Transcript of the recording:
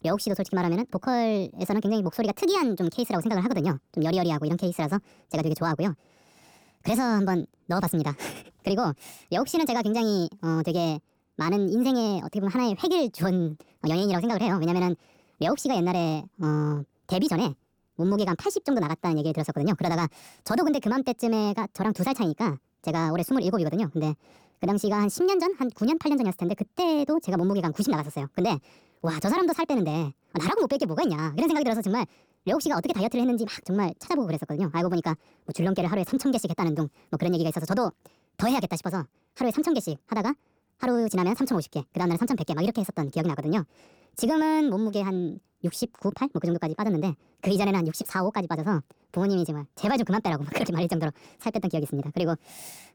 려욱 씨도 솔직히 말하면 보컬에서는 굉장히 목소리가 특이한 좀 케이스라고 생각을 하거든요. 좀 여리여리하고 이런 케이스라서 제가 되게 좋아하고요. 그래서 한번 넣어봤습니다. 그리고 려욱씨는 제가 굉장히 어, 되게 많은 인생의 어떻게 보면 하나의 획일주준 어, 연예인이라고 생각을 해요. 왜냐하면 려욱씨가 옛날에 어, 데뷔 전에 몸무게가 한80 정도 나갔다는 얘기를 들었었거든요. 그러다가 저도 근데 그맘 때쯤에가 저랑 두살 차이니까 제가 올해 27이거든요. 근데 그 당시가 한 (10년) 전한 (9년) (8년) 전이었을 텐데 그때도 제가 몸무게가 한 (90) 나갔었어요 근데 와저 사람도 살 빼는데 아, 나라고 못뺄게 뭐가 있냐 그런 생각이 들어서 정말 레오 씨가 어떻게 다이어트를 했는지 막 정말 찾아보고 그랬었거든요 알고 보니까 뭐 줄넘기를 하루에 (3000개씩) 했다는 둥뭐 그런 얘기가 있어서 저도 더 해야겠다 싶어서 하루에 (3000개씩) 하다가 하루 지나면 (3050개) 그 다음날은 (3100개) 막 이렇게 했었던 기억이 나거든요. 지금은 몸무게 한 69, 8? 뭐, 그 정도까지 빠졌는데, 그 이전에는 한 64, 5까지 빠져서, 부모님이 뭐 제발 좀 그만 빼라고 그렇게 말할 정도로 살 뺐던 기억이 있습니다. 그리고,